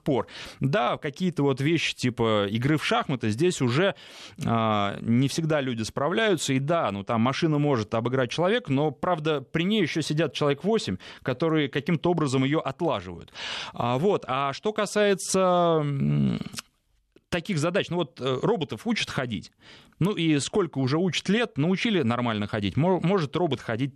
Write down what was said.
пор. Да, какие-то вот вещи типа игры в шахматы здесь уже а, не всегда люди справляются. И да, ну там машина может обыграть человек, но правда при ней еще сидят человек восемь, которые каким-то образом ее отлаживают. А вот, а что касается таких задач, ну вот роботов учат ходить. Ну и сколько уже учат лет, научили нормально ходить. Может робот